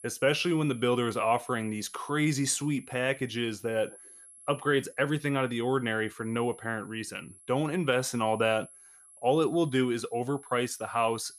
especially when the builder is offering these crazy sweet packages that upgrades everything out of the ordinary for no apparent reason. Don't invest in all that. All it will do is overprice the house